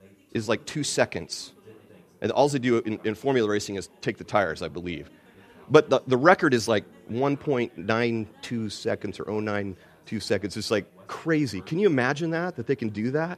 is like two seconds. And all they do in, in Formula Racing is take the tires, I believe. But the, the record is like 1.92 seconds or 0.92 seconds. It's like crazy. Can you imagine that, that they can do that?